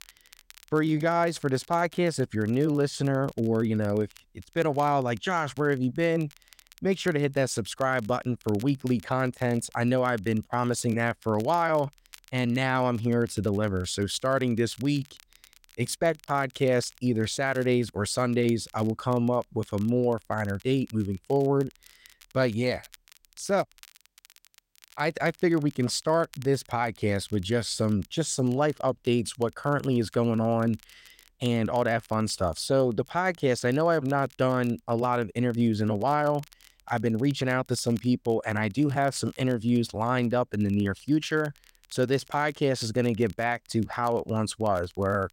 for you guys, for this podcast, if you're a new listener or, you know, if it's been a while, like Josh, where have you been? Make sure to hit that subscribe button for weekly content. I know I've been promising that for a while. And now I'm here to deliver. So, starting this week, expect podcasts either Saturdays or Sundays. I will come up with a more finer date moving forward. But yeah, so I I figure we can start this podcast with just some just some life updates, what currently is going on, and all that fun stuff. So, the podcast. I know I have not done a lot of interviews in a while. I've been reaching out to some people, and I do have some interviews lined up in the near future. So this podcast is going to get back to how it once was where